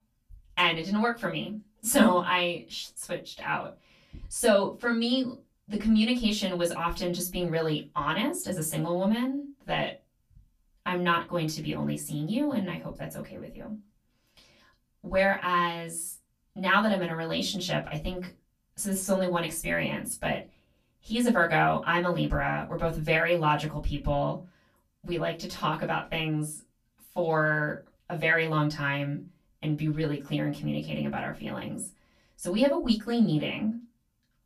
and it didn't work for me. So I switched out. So for me, the communication was often just being really honest as a single woman that I'm not going to be only seeing you and I hope that's okay with you. Whereas now that I'm in a relationship, I think so. This is only one experience, but he's a Virgo, I'm a Libra. We're both very logical people. We like to talk about things for a very long time and be really clear in communicating about our feelings. So we have a weekly meeting